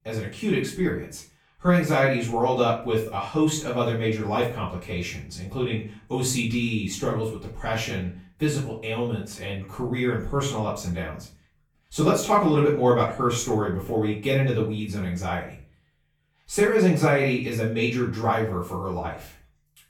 as an acute experience. Her anxiety is rolled up with a host of other major life complications, including OCD, struggles with depression, physical ailments, and career and personal ups and downs. So let's talk a little bit more about her story before we get into the weeds on anxiety. Sarah's anxiety is a major driver for her life.